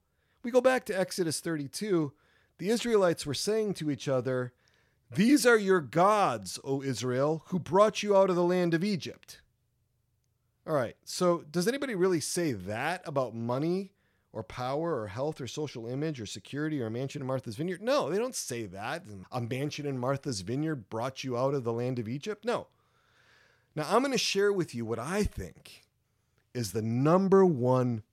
We go back to Exodus 32. The Israelites were saying to each other, These are your gods, O Israel, who brought you out of the land of Egypt. All right, so does anybody really say that about money? Or power, or health, or social image, or security, or a mansion in Martha's vineyard. No, they don't say that. A mansion in Martha's vineyard brought you out of the land of Egypt. No. Now, I'm going to share with you what I think is the number one